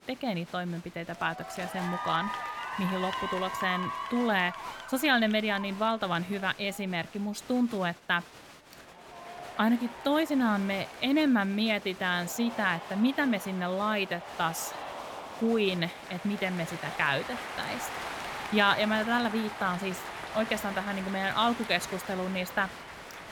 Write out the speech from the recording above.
tekee niitä toimenpiteitä päätöksiä sen mukaan, mihin lopputulokseen tulee. Sosiaalinen media on niin valtavan hyvä esimerkki. musta tuntuu, että Ainakin toisinaan me enemmän mietitään sitä, että mitä me sinne laitettaisiin kuin, että miten me sitä käytettäisiin. Ja, ja mä tällä viittaan siis oikeastaan tähän niin meidän alkukeskusteluun niistä